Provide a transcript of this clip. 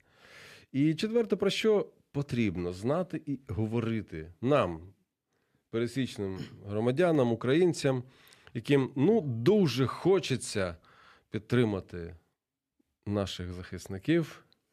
І четверте, про що потрібно знати і говорити нам, пересічним громадянам, українцям, яким ну, дуже хочеться підтримати наших захисників,